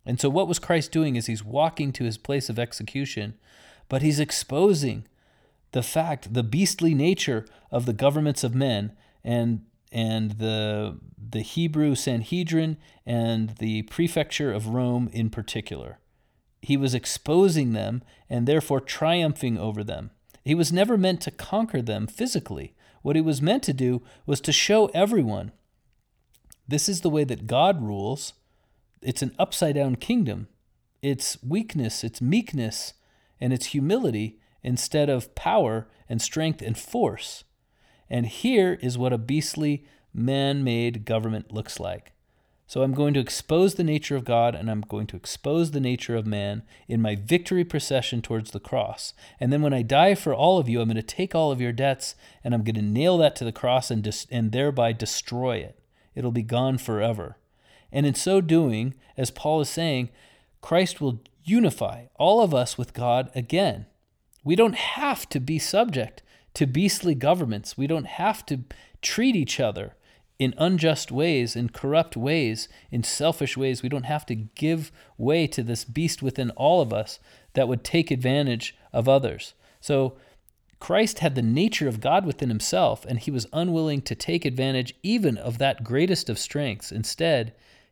and so what was christ doing is he's walking to his place of execution but he's exposing the fact, the beastly nature of the governments of men and, and the, the Hebrew Sanhedrin and the prefecture of Rome in particular. He was exposing them and therefore triumphing over them. He was never meant to conquer them physically. What he was meant to do was to show everyone this is the way that God rules. It's an upside down kingdom. It's weakness, it's meekness, and it's humility. Instead of power and strength and force. And here is what a beastly man made government looks like. So I'm going to expose the nature of God and I'm going to expose the nature of man in my victory procession towards the cross. And then when I die for all of you, I'm going to take all of your debts and I'm going to nail that to the cross and, dis- and thereby destroy it. It'll be gone forever. And in so doing, as Paul is saying, Christ will unify all of us with God again. We don't have to be subject to beastly governments. We don't have to treat each other in unjust ways, in corrupt ways, in selfish ways. We don't have to give way to this beast within all of us that would take advantage of others. So Christ had the nature of God within himself, and he was unwilling to take advantage even of that greatest of strengths. Instead,